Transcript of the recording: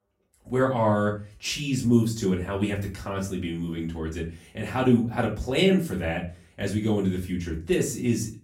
where our cheese moves to, and how we have to constantly be moving towards it, and how to how to plan for that as we go into the future. This is